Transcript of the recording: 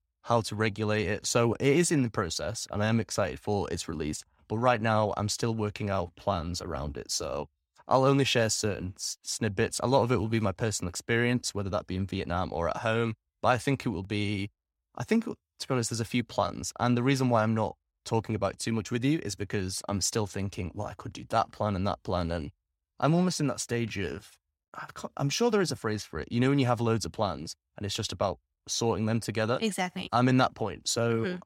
how to regulate it so it is in the process and i'm excited for its release but right now i'm still working out plans around it so i'll only share certain snippets a lot of it will be my personal experience whether that be in vietnam or at home but i think it will be i think to be honest there's a few plans and the reason why i'm not talking about it too much with you is because i'm still thinking well i could do that plan and that plan and i'm almost in that stage of I I'm sure there is a phrase for it. You know, when you have loads of plans and it's just about sorting them together. Exactly. I'm in that point. So